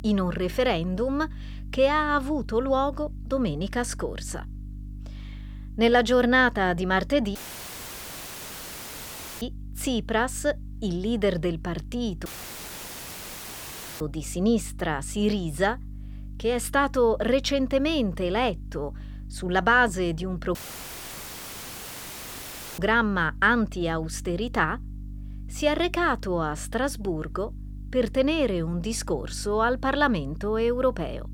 in un referendum che ha avuto luogo domenica scorsa. Nella giornata di martedì, Tsipras, il leader del partito di sinistra Sirisa, che è stato recentemente eletto sulla base di un programma anti-austerità, si è recato a Strasburgo per tenere un discorso al Parlamento europeo.